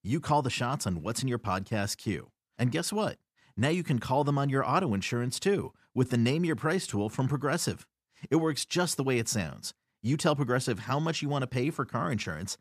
you call the shots on what's in your podcast queue. And guess what? Now, you can call them on your auto insurance too with the Name Your Price tool from Progressive. It works just the way it sounds. You tell Progressive how much you want to pay for car insurance,